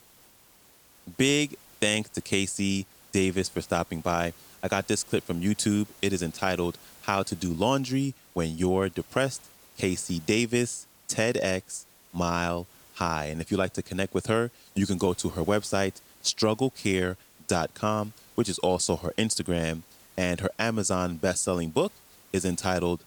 Big thanks to Casey. Davis for stopping by. I got this clip from YouTube. It is entitled How to Do Laundry When You're Depressed, KC Davis, TEDx Mile High. And if you'd like to connect with her, you can go to her website strugglecare.com, which is also her Instagram, and her Amazon best-selling book is entitled